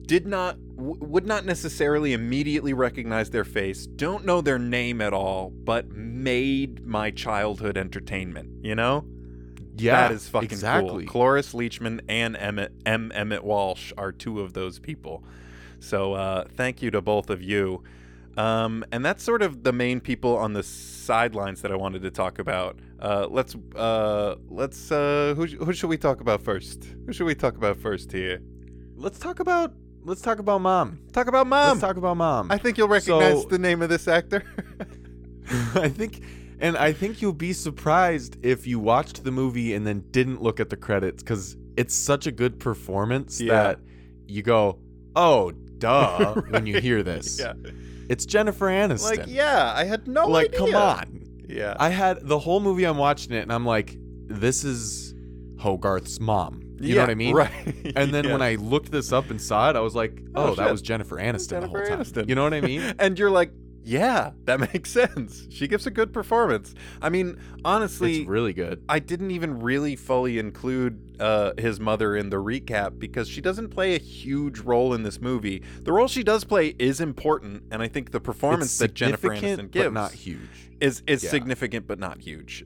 did not w- would not necessarily immediately recognize their face. Don't know their name at all, but made my childhood entertainment. You know? Yeah. That is fucking exactly. Cool. Cloris Leachman and Emmett M. Emmett Walsh are two of those people. So uh, thank you to both of you, um, and that's sort of the main people on the sidelines that I wanted to talk about. Uh, let's uh, let's uh, who sh- who should we talk about first? Who should we talk about first here? Let's talk about let's talk about mom. Talk about mom. Let's talk about mom. I think you'll recognize so, the name of this actor. I think, and I think you'll be surprised if you watched the movie and then didn't look at the credits because it's such a good performance yeah. that you go oh. Duh, right. When you hear this, yeah. it's Jennifer Aniston. Like, Yeah, I had no like, idea. Like, come on. Yeah. I had the whole movie, I'm watching it and I'm like, this is Hogarth's mom. You yeah, know what I mean? Right. And then yes. when I looked this up and saw it, I was like, oh, oh that That's was Jennifer Aniston Jennifer the whole time. Aniston. You know what I mean? and you're like, yeah that makes sense she gives a good performance i mean honestly it's really good i didn't even really fully include uh, his mother in the recap because she doesn't play a huge role in this movie the role she does play is important and i think the performance that jennifer aniston gives not huge is, is yeah. significant but not huge